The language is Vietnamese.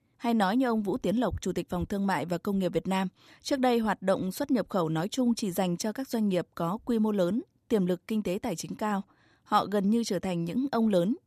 hay nói như ông vũ tiến lộc chủ tịch phòng thương mại và công nghiệp việt nam trước đây hoạt động xuất nhập khẩu nói chung chỉ dành cho các doanh nghiệp có quy mô lớn tiềm lực kinh tế tài chính cao họ gần như trở thành những ông lớn